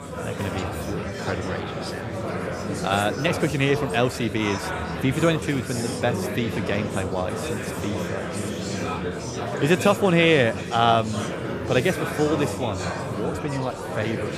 they're going to be absolutely incredible outrageous yeah uh, next question here from LCB is FIFA 22 has been the best FIFA gameplay wise since FIFA it's a tough one here um, but I guess before this one what's been your like favourite